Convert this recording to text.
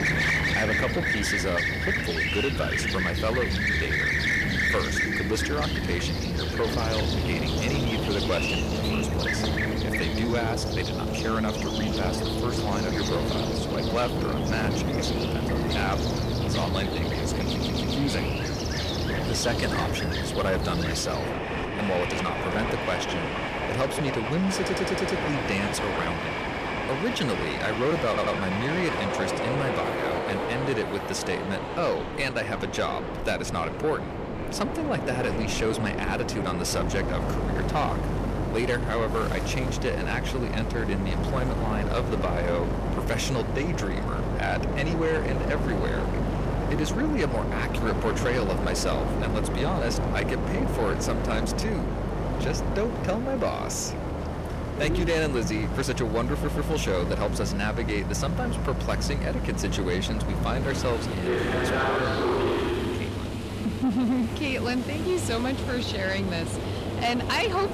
I have a couple pieces of hopefully good advice for my fellow e dater. First, you could list your occupation in your profile, negating any need for the question in the first place. If they do ask, they did not care enough to read past the first line of your profile swipe left or unmatch. I guess it depends on the app. This online thing is confusing. The second option is what I have done myself, and while it does not prevent the question, it helps me to whimsically dance around it. Originally, I wrote about my myriad interests in my bio and ended it with the statement oh, and I have a job, but that is not important. Something like that at least shows my attitude on the subject of career talk. Later, however, I changed it and actually entered in the employment line of the bio, Professional Daydreamer, at Anywhere and Everywhere. It is really a more accurate portrayal of myself. And let's be honest, I get paid for it sometimes too. Just don't tell my boss. Mm-hmm. Thank you, Dan and Lizzie, for such a wonderful show that helps us navigate the sometimes perplexing etiquette situations we find ourselves in in this modern world. Caitlin. Caitlin, thank you so much for sharing this. And I hope